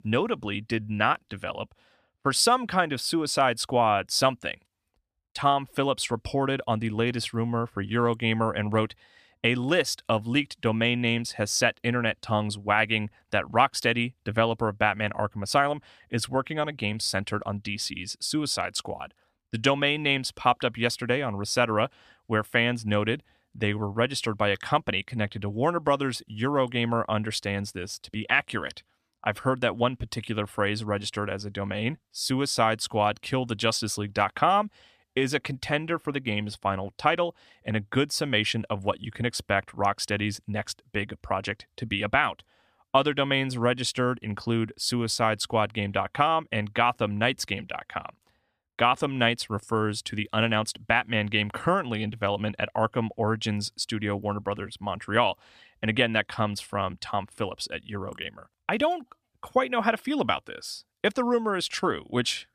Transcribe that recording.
notably did not develop, for some kind of Suicide Squad something. Tom Phillips reported on the latest rumor for Eurogamer and wrote, a list of leaked domain names has set internet tongues wagging that Rocksteady, developer of Batman Arkham Asylum, is working on a game centered on DC's Suicide Squad. The domain names popped up yesterday on Resetera, where fans noted they were registered by a company connected to Warner Brothers. Eurogamer understands this to be accurate. I've heard that one particular phrase registered as a domain, Suicide Squad Kill the Justice League.com, is a contender for the game's final title and a good summation of what you can expect rocksteady's next big project to be about. other domains registered include suicidesquadgame.com and GothamNightsGame.com. gotham knights refers to the unannounced batman game currently in development at arkham origins studio warner brothers montreal. and again, that comes from tom phillips at eurogamer. i don't quite know how to feel about this. if the rumor is true, which